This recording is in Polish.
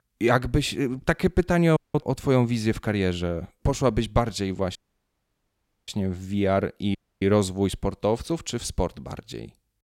Jakbyś... Takie pytanie o, o twoją wizję w karierze. Poszłabyś bardziej właśnie w VR i rozwój sportowców, czy w sport bardziej?